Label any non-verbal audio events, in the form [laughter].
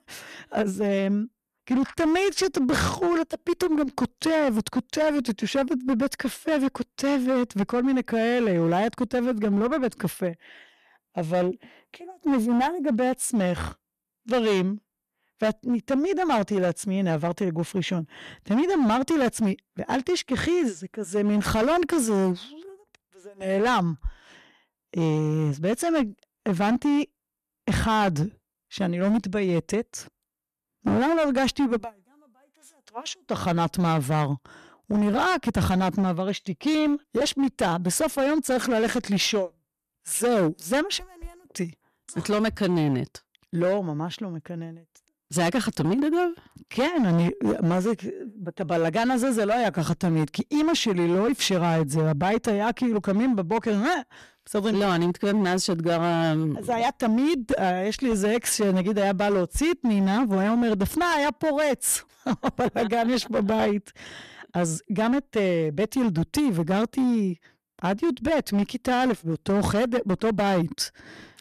[laughs] אז um, כאילו, תמיד כשאתה בחו"ל, אתה פתאום גם כותב, את כותבת, את יושבת בבית קפה וכותבת, וכל מיני כאלה, אולי את כותבת גם לא בבית קפה, אבל כאילו, את מבינה לגבי עצמך דברים. ואני תמיד אמרתי לעצמי, הנה, עברתי לגוף ראשון. תמיד אמרתי לעצמי, ואל תשכחי, זה כזה מין חלון כזה, וזה נעלם. אז בעצם הבנתי אחד, שאני לא מתבייתת. מעולם לא הרגשתי בבית, גם הבית הזה, את רואה שהוא תחנת מעבר. הוא נראה כתחנת מעבר, יש תיקים, יש מיטה, בסוף היום צריך ללכת לישון. זהו, זה מה שמעניין אותי. את לא מקננת. לא, ממש לא מקננת. זה היה ככה תמיד, אגב? כן, אני, מה זה, את הבלגן הזה, זה לא היה ככה תמיד, כי אימא שלי לא אפשרה את זה, הבית היה כאילו, קמים בבוקר, בסדר, לא, אני מתכוונת מאז שאת גרה... זה היה תמיד, יש לי איזה אקס שנגיד היה בא להוציא את נינה, והוא היה אומר, דפנה היה פורץ, הבלגן יש בבית. אז גם את בית ילדותי, וגרתי עד י"ב, מכיתה א', באותו חדר, באותו בית.